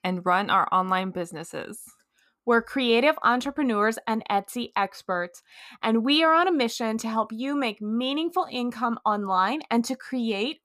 and run our online businesses. We're creative entrepreneurs and Etsy experts, and we are on a mission to help you make meaningful income online and to create